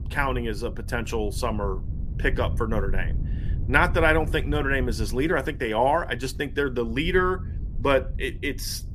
counting as a potential summer pickup for Notre Dame. Not that I don't think Notre Dame is his leader; I think they are. I just think they're the leader. But it, it's